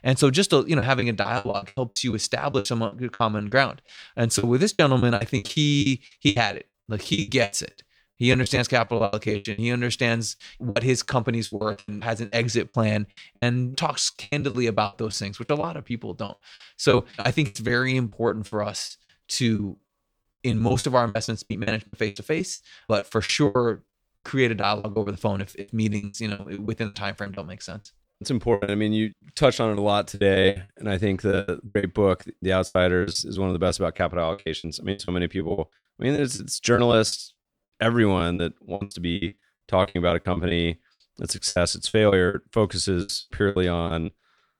and so just a, you know having a dialogue helps you establish some common ground and so with this gentleman I think he he had it like he gets it he understands capital allocation he understands what his company's worth and has an exit plan and talks candidly about those things which a lot of people don't so I think it's very important for us to in most of our investments meet management face to face, but for sure create a dialogue over the phone if, if meetings, you know, within the timeframe don't make sense. It's important. I mean, you touched on it a lot today. And I think the great book, The Outsiders, is one of the best about capital allocations. I mean, so many people, I mean, it's it's journalists, everyone that wants to be talking about a company, its success, its failure focuses purely on